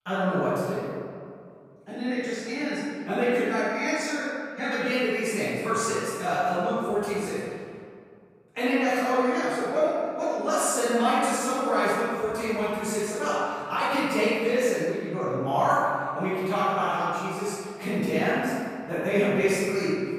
I don't know what to do. And then it just ends, and they could not answer him again to these things. Verse 6, uh, Luke 14 6. And then that's all you have. So, what, what lesson am I to summarize Luke 14, 1 through 6 about? I could take this and we could go to Mark and we could talk about how Jesus condemns that they have basically